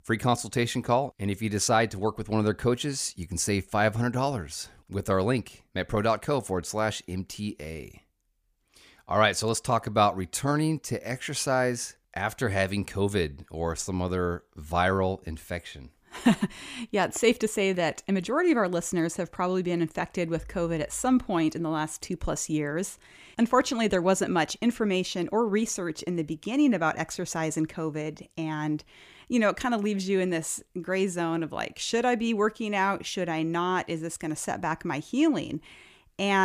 free consultation call. And if you decide to work with one of their coaches, you can save $500 with our link, metpro.co forward slash MTA. All right, so let's talk about returning to exercise after having COVID or some other viral infection. yeah, it's safe to say that a majority of our listeners have probably been infected with COVID at some point in the last two plus years. Unfortunately, there wasn't much information or research in the beginning about exercise and COVID. And, you know, it kind of leaves you in this gray zone of like, should I be working out? Should I not? Is this going to set back my healing?